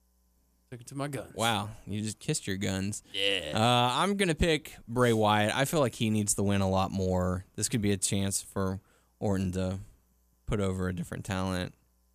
Took it to my guns. Wow. You just kissed your guns. Yeah. Uh, I'm going to pick Bray Wyatt. I feel like he needs the win a lot more. This could be a chance for Orton to put over a different talent.